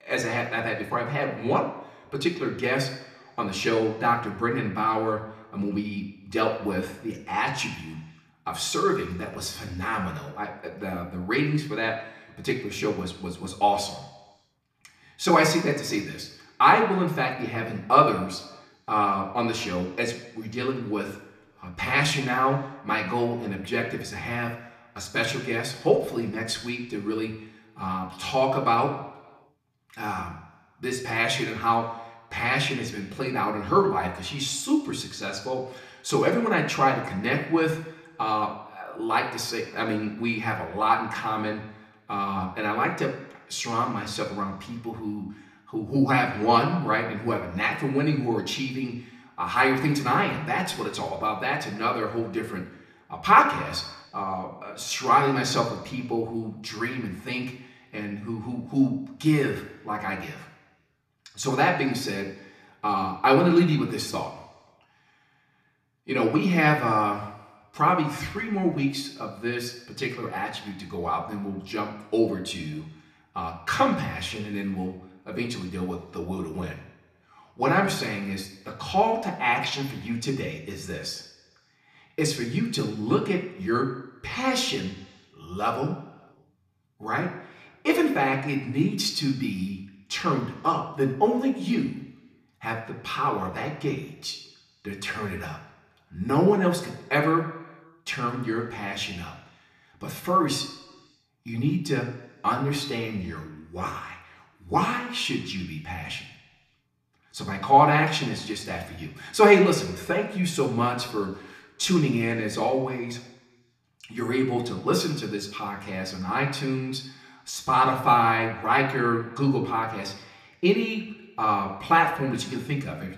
uh, as I have, I've had before, I've had one particular guest on the show, Doctor. Brendan Bauer, and when we dealt with the attribute of serving, that was phenomenal. I, the, the ratings for that particular show was, was was awesome. So I say that to say this: I will in fact be having others uh, on the show as we're dealing with a passion. Now, my goal and objective is to have. Special guest, hopefully next week to really uh, talk about um, this passion and how passion has been played out in her life because she's super successful. So everyone I try to connect with, uh, like to say, I mean, we have a lot in common, uh, and I like to surround myself around people who, who who have won, right, and who have a knack for winning, who are achieving a higher things than I am. That's what it's all about. That's another whole different uh, podcast uh surrounding myself with people who dream and think and who who who give like I give. So with that being said, uh, I want to leave you with this thought. You know, we have uh, probably three more weeks of this particular attribute to go out then we'll jump over to uh, compassion and then we'll eventually deal with the will to win. What I'm saying is the call to action for you today is this. It's for you to look at your Passion level, right? If in fact it needs to be turned up, then only you have the power of that gauge to turn it up. No one else could ever turn your passion up. But first, you need to understand your why. Why should you be passionate? So, my call to action is just that for you. So, hey, listen, thank you so much for tuning in as always you're able to listen to this podcast on iTunes, Spotify, Riker, Google Podcasts, any uh, platform that you can think of